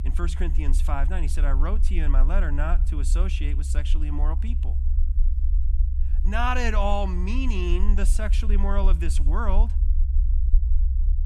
in 1 Corinthians 5 9, he said, I wrote to you in my letter not to associate with sexually immoral people. Not at all meaning the sexually immoral of this world,